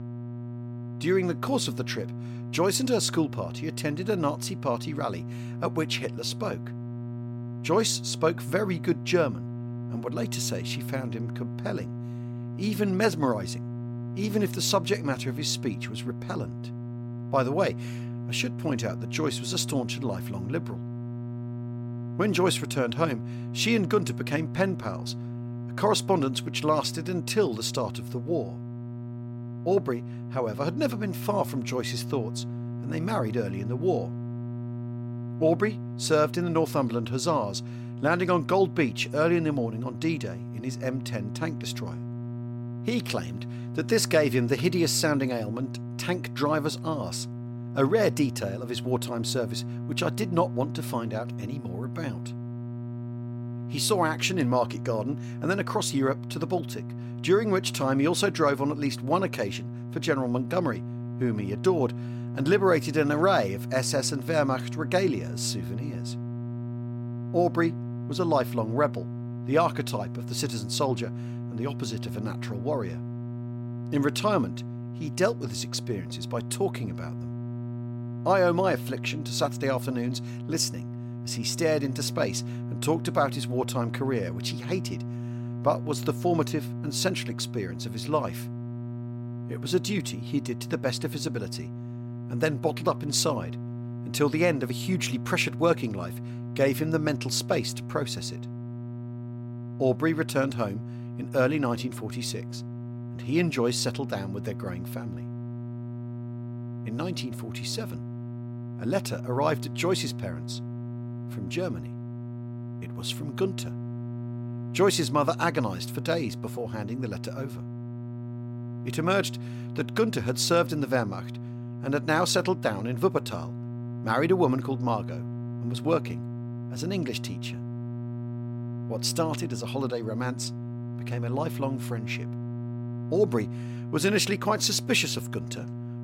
During the course of the trip, Joyce and her school party attended a Nazi party rally at which Hitler spoke. Joyce spoke very good German and would later say she found him compelling, even mesmerizing, even if the subject matter of his speech was repellent. By the way, I should point out that Joyce was a staunch and lifelong liberal. When Joyce returned home, she and Gunther became pen pals, a correspondence which lasted until the start of the war. Aubrey, however, had never been far from Joyce's thoughts, and they married early in the war. Aubrey served in the Northumberland Hussars, landing on Gold Beach early in the morning on D-Day in his M10 tank destroyer. He claimed that this gave him the hideous-sounding ailment tank driver's arse, a rare detail of his wartime service which I did not want to find out any more about. He saw action in Market Garden and then across Europe to the Baltic, during which time he also drove on at least one occasion for General Montgomery, whom he adored, and liberated an array of SS and Wehrmacht regalia as souvenirs. Aubrey was a lifelong rebel, the archetype of the citizen soldier and the opposite of a natural warrior. In retirement, he dealt with his experiences by talking about them. I owe my affliction to Saturday afternoons listening. As he stared into space and talked about his wartime career, which he hated, but was the formative and central experience of his life. It was a duty he did to the best of his ability, and then bottled up inside until the end of a hugely pressured working life gave him the mental space to process it. Aubrey returned home in early 1946, and he and Joyce settled down with their growing family. In 1947, a letter arrived at Joyce's parents. From Germany. It was from Gunther. Joyce's mother agonized for days before handing the letter over. It emerged that Gunther had served in the Wehrmacht and had now settled down in Wuppertal, married a woman called Margot, and was working as an English teacher. What started as a holiday romance became a lifelong friendship. Aubrey was initially quite suspicious of Gunther